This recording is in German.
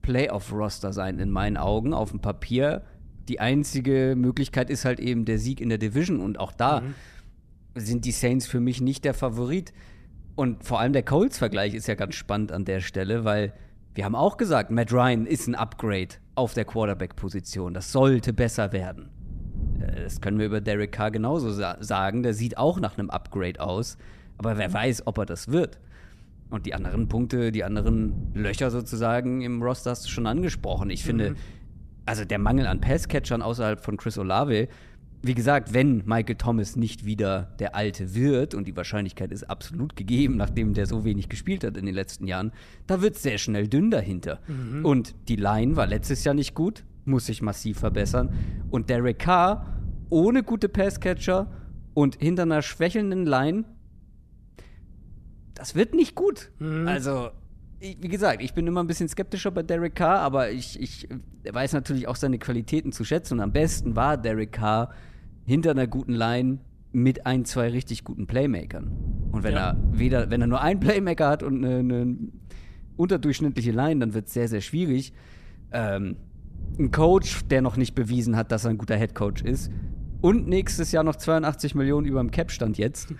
Playoff-Roster sein in meinen Augen. Auf dem Papier die einzige Möglichkeit ist halt eben der Sieg in der Division und auch da mhm. sind die Saints für mich nicht der Favorit und vor allem der Colts-Vergleich ist ja ganz spannend an der Stelle, weil wir haben auch gesagt, Matt Ryan ist ein Upgrade auf der Quarterback-Position. Das sollte besser werden. Das können wir über Derek Carr genauso sagen. Der sieht auch nach einem Upgrade aus, aber wer mhm. weiß, ob er das wird. Und die anderen Punkte, die anderen Löcher sozusagen im Roster hast du schon angesprochen. Ich finde, mhm. also der Mangel an Passcatchern außerhalb von Chris Olave, wie gesagt, wenn Michael Thomas nicht wieder der Alte wird, und die Wahrscheinlichkeit ist absolut gegeben, nachdem der so wenig gespielt hat in den letzten Jahren, da wird es sehr schnell dünn dahinter. Mhm. Und die Line war letztes Jahr nicht gut, muss sich massiv verbessern. Und Derek Carr ohne gute Passcatcher und hinter einer schwächelnden Line, das wird nicht gut. Mhm. Also, ich, wie gesagt, ich bin immer ein bisschen skeptischer bei Derek Carr, aber ich, ich weiß natürlich auch seine Qualitäten zu schätzen. Und am besten war Derek Carr hinter einer guten Line mit ein, zwei richtig guten Playmakern. Und wenn ja. er weder, wenn er nur einen Playmaker hat und eine, eine unterdurchschnittliche Line, dann wird es sehr, sehr schwierig. Ähm, ein Coach, der noch nicht bewiesen hat, dass er ein guter Headcoach ist, und nächstes Jahr noch 82 Millionen über dem Cap-Stand jetzt,